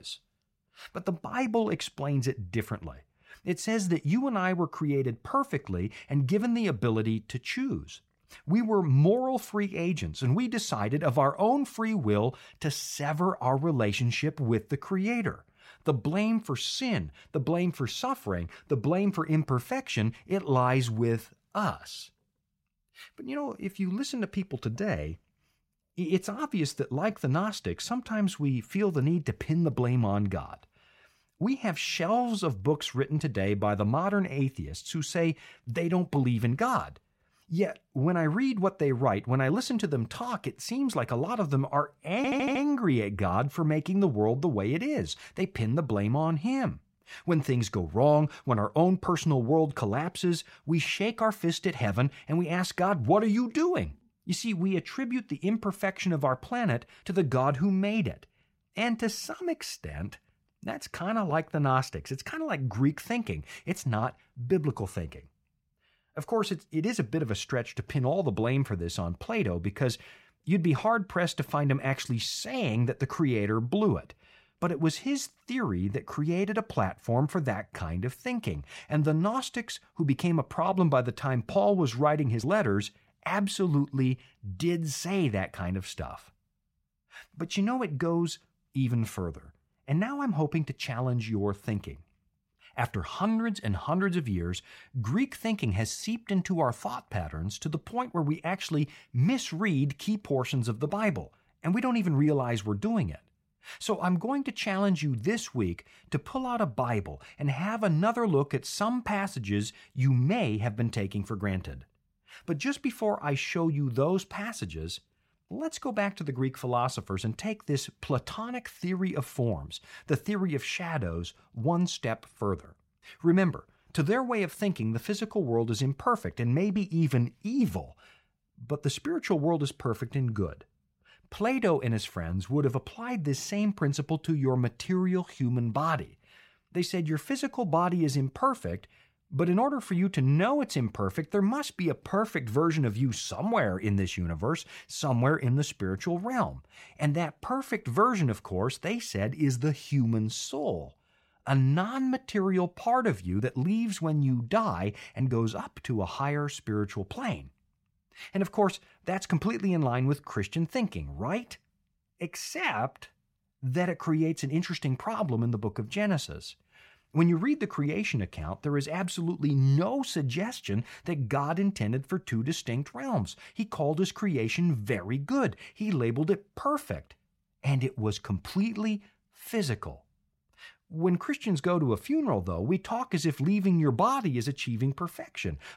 But the Bible explains it differently. It says that you and I were created perfectly and given the ability to choose. We were moral free agents and we decided of our own free will to sever our relationship with the Creator. The blame for sin, the blame for suffering, the blame for imperfection, it lies with us. But you know, if you listen to people today, it's obvious that, like the Gnostics, sometimes we feel the need to pin the blame on God. We have shelves of books written today by the modern atheists who say they don't believe in God. Yet, when I read what they write, when I listen to them talk, it seems like a lot of them are angry at God for making the world the way it is. They pin the blame on Him. When things go wrong, when our own personal world collapses, we shake our fist at heaven and we ask God, what are you doing? You see, we attribute the imperfection of our planet to the God who made it. And to some extent, that's kind of like the Gnostics. It's kind of like Greek thinking. It's not biblical thinking. Of course, it's, it is a bit of a stretch to pin all the blame for this on Plato, because you'd be hard pressed to find him actually saying that the Creator blew it. But it was his theory that created a platform for that kind of thinking. And the Gnostics, who became a problem by the time Paul was writing his letters, absolutely did say that kind of stuff. But you know, it goes even further. And now I'm hoping to challenge your thinking. After hundreds and hundreds of years, Greek thinking has seeped into our thought patterns to the point where we actually misread key portions of the Bible, and we don't even realize we're doing it. So I'm going to challenge you this week to pull out a Bible and have another look at some passages you may have been taking for granted. But just before I show you those passages, Let's go back to the Greek philosophers and take this Platonic theory of forms, the theory of shadows, one step further. Remember, to their way of thinking, the physical world is imperfect and maybe even evil, but the spiritual world is perfect and good. Plato and his friends would have applied this same principle to your material human body. They said, Your physical body is imperfect. But in order for you to know it's imperfect, there must be a perfect version of you somewhere in this universe, somewhere in the spiritual realm. And that perfect version, of course, they said, is the human soul, a non material part of you that leaves when you die and goes up to a higher spiritual plane. And of course, that's completely in line with Christian thinking, right? Except that it creates an interesting problem in the book of Genesis. When you read the creation account, there is absolutely no suggestion that God intended for two distinct realms. He called his creation very good. He labeled it perfect. And it was completely physical. When Christians go to a funeral, though, we talk as if leaving your body is achieving perfection.